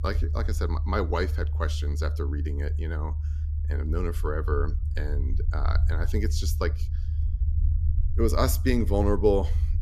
like like i said my, my wife had questions after reading it you know and i've known her forever and uh and i think it's just like it was us being vulnerable